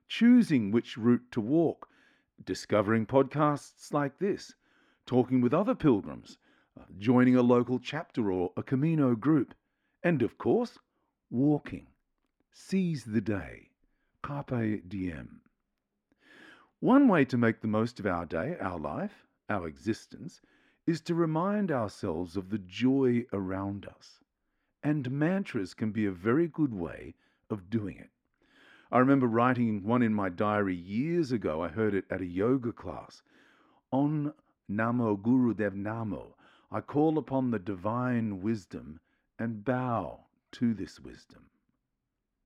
choosing which route to walk, discovering podcasts like this, talking with other pilgrims, joining a local chapter or a Camino group, and of course, walking. Seize the day. Carpe diem one way to make the most of our day our life our existence is to remind ourselves of the joy around us and mantras can be a very good way of doing it i remember writing one in my diary years ago i heard it at a yoga class on namo guru dev namo i call upon the divine wisdom and bow to this wisdom